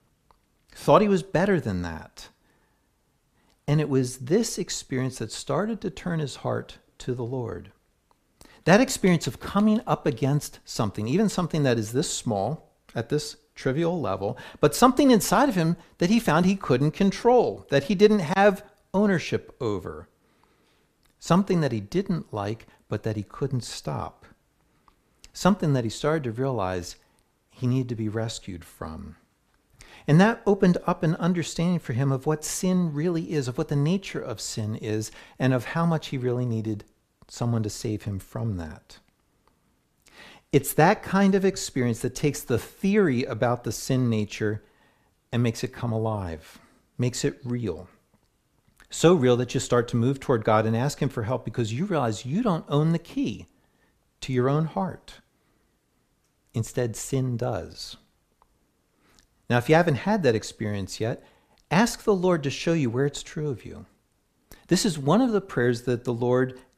Thought he was better than that. And it was this experience that started to turn his heart to the Lord. That experience of coming up against something, even something that is this small at this trivial level, but something inside of him that he found he couldn't control, that he didn't have ownership over. Something that he didn't like, but that he couldn't stop. Something that he started to realize he needed to be rescued from. And that opened up an understanding for him of what sin really is, of what the nature of sin is, and of how much he really needed someone to save him from that. It's that kind of experience that takes the theory about the sin nature and makes it come alive, makes it real. So real that you start to move toward God and ask Him for help because you realize you don't own the key to your own heart. Instead, sin does. Now, if you haven't had that experience yet, ask the Lord to show you where it's true of you. This is one of the prayers that the Lord